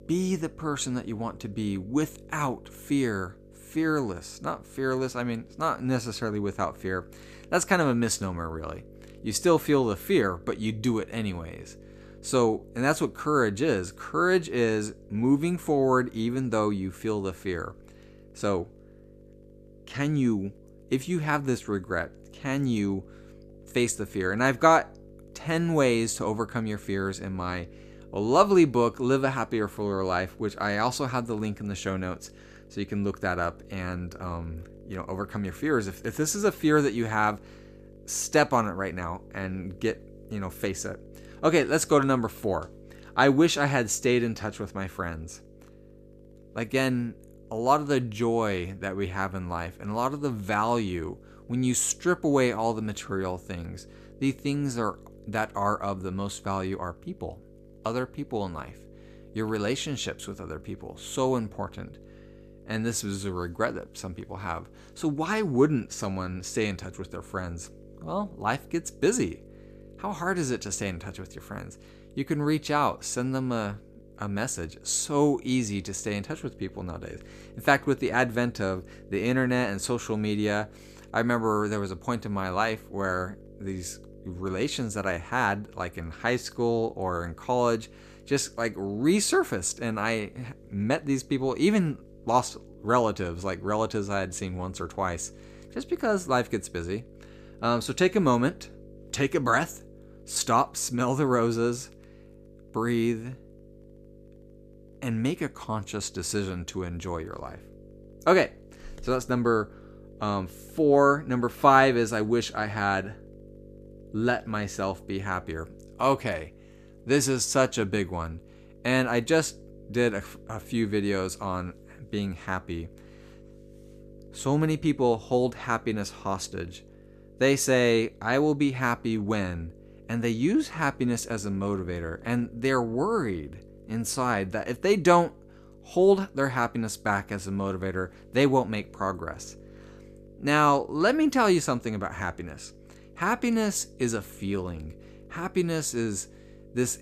be the person that you want to be without fear, fearless. Not fearless. I mean, it's not necessarily without fear. That's kind of a misnomer really. You still feel the fear, but you do it anyways. So, and that's what courage is. Courage is moving forward even though you feel the fear. So, can you, if you have this regret, can you face the fear? And I've got 10 ways to overcome your fears in my lovely book, Live a Happier, Fuller Life, which I also have the link in the show notes. So you can look that up and, um, you know, overcome your fears. If, if this is a fear that you have, step on it right now and get, you know, face it. Okay, let's go to number four. I wish I had stayed in touch with my friends. Again, a lot of the joy that we have in life and a lot of the value when you strip away all the material things, the things are, that are of the most value are people, other people in life, your relationships with other people, so important. And this is a regret that some people have. So, why wouldn't someone stay in touch with their friends? Well, life gets busy how hard is it to stay in touch with your friends? you can reach out, send them a, a message. so easy to stay in touch with people nowadays. in fact, with the advent of the internet and social media, i remember there was a point in my life where these relations that i had, like in high school or in college, just like resurfaced and i met these people, even lost relatives, like relatives i had seen once or twice, just because life gets busy. Um, so take a moment, take a breath stop smell the roses breathe and make a conscious decision to enjoy your life okay so that's number um, four number five is i wish i had let myself be happier okay this is such a big one and i just did a, f- a few videos on being happy so many people hold happiness hostage they say i will be happy when and they use happiness as a motivator and they're worried inside that if they don't hold their happiness back as a motivator they won't make progress now let me tell you something about happiness happiness is a feeling happiness is this